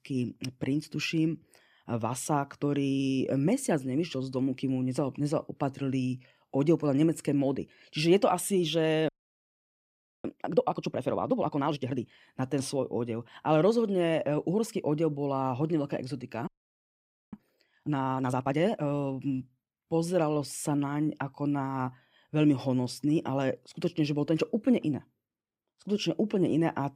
princ, tuším, Vasa, ktorý mesiac nevyšiel z domu, kým mu nezaopatrili neza odev podľa nemecké mody. Čiže je to asi, že kto ako čo preferoval. Kto bol ako náležite hrdý na ten svoj odev. Ale rozhodne, uhorský odev bola hodne veľká exotika na, na západe. Um, pozeralo sa naň ako na veľmi honosný, ale skutočne, že bol ten, čo úplne iné. Skutočne úplne iné a